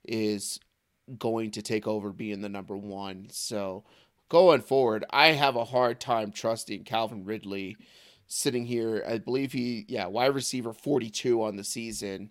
is going to take over being the number one. So going forward, I have a hard time trusting Calvin Ridley sitting here. I believe he, yeah, wide receiver 42 on the season.